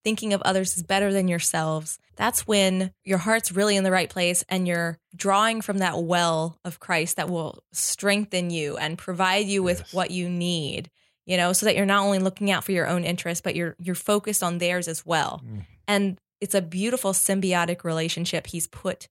thinking of others is better than yourselves. That's when your heart's really in the right place and you're drawing from that well of Christ that will strengthen you and provide you with yes. what you need, you know, so that you're not only looking out for your own interests, but you're, you're focused on theirs as well. Mm. And it's a beautiful symbiotic relationship he's put